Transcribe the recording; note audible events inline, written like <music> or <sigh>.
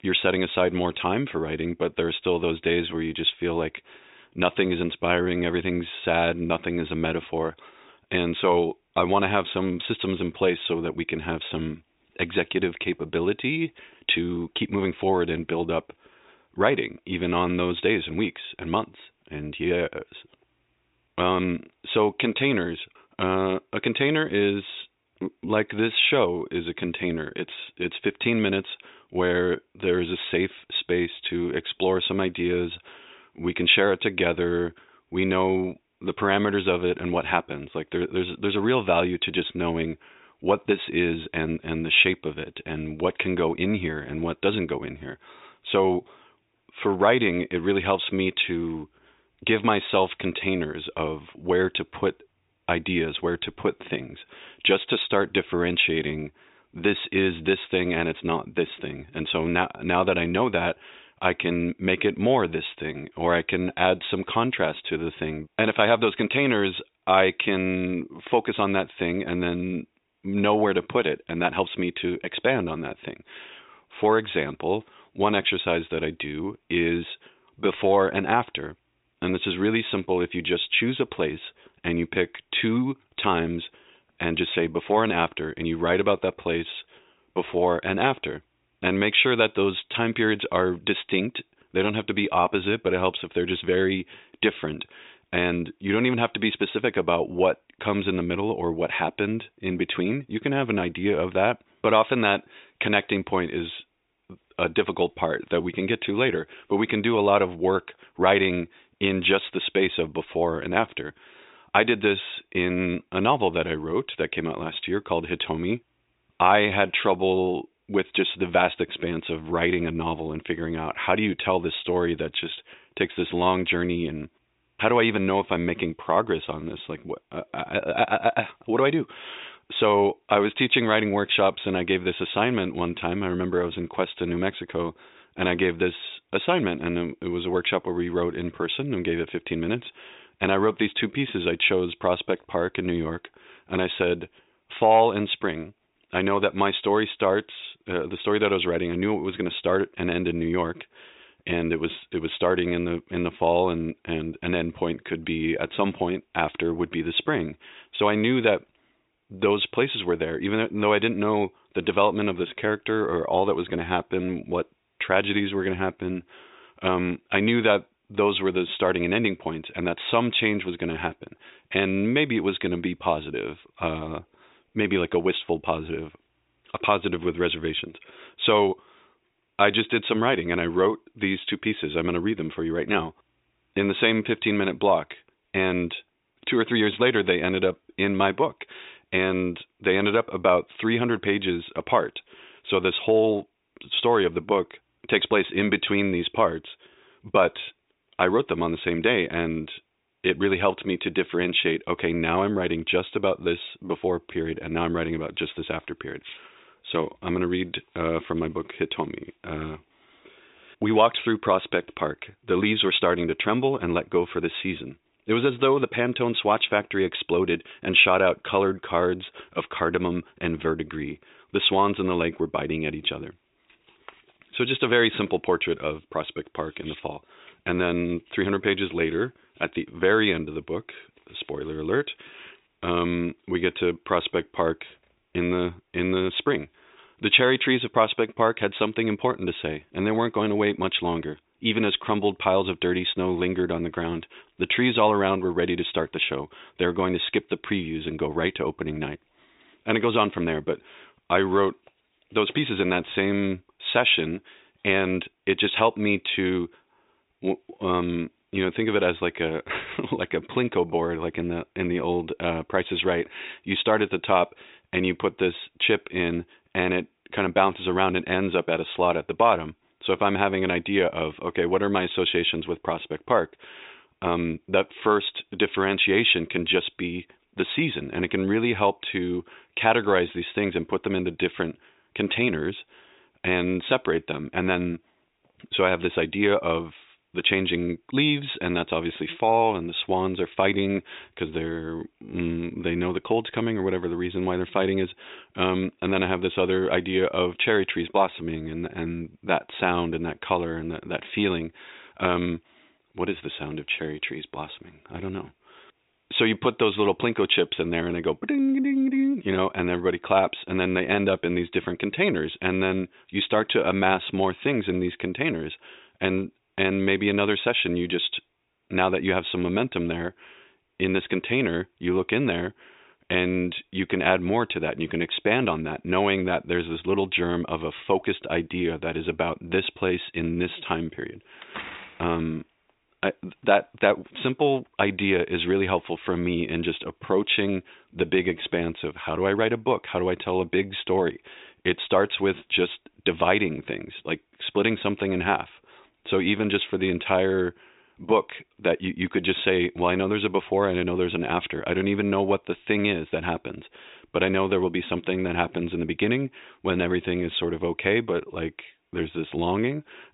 you're setting aside more time for writing but there're still those days where you just feel like nothing is inspiring everything's sad nothing is a metaphor and so i want to have some systems in place so that we can have some executive capability to keep moving forward and build up writing even on those days and weeks and months and years um so containers uh a container is like this show is a container it's it's 15 minutes where there is a safe space to explore some ideas we can share it together we know the parameters of it and what happens like there there's there's a real value to just knowing what this is and and the shape of it and what can go in here and what doesn't go in here so for writing it really helps me to Give myself containers of where to put ideas, where to put things, just to start differentiating. This is this thing and it's not this thing. And so now, now that I know that, I can make it more this thing or I can add some contrast to the thing. And if I have those containers, I can focus on that thing and then know where to put it. And that helps me to expand on that thing. For example, one exercise that I do is before and after. And this is really simple if you just choose a place and you pick two times and just say before and after, and you write about that place before and after. And make sure that those time periods are distinct. They don't have to be opposite, but it helps if they're just very different. And you don't even have to be specific about what comes in the middle or what happened in between. You can have an idea of that. But often that connecting point is a difficult part that we can get to later. But we can do a lot of work writing. In just the space of before and after. I did this in a novel that I wrote that came out last year called Hitomi. I had trouble with just the vast expanse of writing a novel and figuring out how do you tell this story that just takes this long journey and how do I even know if I'm making progress on this? Like, what, I, I, I, I, what do I do? So I was teaching writing workshops and I gave this assignment one time. I remember I was in Cuesta, New Mexico. And I gave this assignment, and it was a workshop where we wrote in person and gave it fifteen minutes. And I wrote these two pieces. I chose Prospect Park in New York, and I said fall and spring. I know that my story starts uh, the story that I was writing. I knew it was going to start and end in New York, and it was it was starting in the in the fall, and and an end point could be at some point after would be the spring. So I knew that those places were there, even though I didn't know the development of this character or all that was going to happen. What Tragedies were going to happen. Um, I knew that those were the starting and ending points, and that some change was going to happen. And maybe it was going to be positive, uh, maybe like a wistful positive, a positive with reservations. So I just did some writing and I wrote these two pieces. I'm going to read them for you right now in the same 15 minute block. And two or three years later, they ended up in my book, and they ended up about 300 pages apart. So this whole story of the book. Takes place in between these parts, but I wrote them on the same day and it really helped me to differentiate. Okay, now I'm writing just about this before period and now I'm writing about just this after period. So I'm going to read uh, from my book Hitomi. Uh, we walked through Prospect Park. The leaves were starting to tremble and let go for the season. It was as though the Pantone Swatch Factory exploded and shot out colored cards of cardamom and verdigris. The swans in the lake were biting at each other. So just a very simple portrait of Prospect Park in the fall, and then 300 pages later, at the very end of the book, spoiler alert, um, we get to Prospect Park in the in the spring. The cherry trees of Prospect Park had something important to say, and they weren't going to wait much longer. Even as crumbled piles of dirty snow lingered on the ground, the trees all around were ready to start the show. They're going to skip the previews and go right to opening night, and it goes on from there. But I wrote those pieces in that same. Session, and it just helped me to, um, you know, think of it as like a, <laughs> like a plinko board, like in the in the old uh, Prices Right. You start at the top, and you put this chip in, and it kind of bounces around, and ends up at a slot at the bottom. So if I'm having an idea of okay, what are my associations with Prospect Park? Um, that first differentiation can just be the season, and it can really help to categorize these things and put them into different containers. And separate them, and then, so I have this idea of the changing leaves, and that's obviously fall. And the swans are fighting because they're mm, they know the cold's coming, or whatever the reason why they're fighting is. Um, and then I have this other idea of cherry trees blossoming, and and that sound, and that color, and that that feeling. Um, what is the sound of cherry trees blossoming? I don't know. So you put those little plinko chips in there, and I go you know, and everybody claps and then they end up in these different containers and then you start to amass more things in these containers. And and maybe another session you just now that you have some momentum there in this container, you look in there and you can add more to that and you can expand on that, knowing that there's this little germ of a focused idea that is about this place in this time period. Um I, that that simple idea is really helpful for me in just approaching the big expanse of how do i write a book how do i tell a big story it starts with just dividing things like splitting something in half so even just for the entire book that you, you could just say well i know there's a before and i know there's an after i don't even know what the thing is that happens but i know there will be something that happens in the beginning when everything is sort of okay but like there's this longing.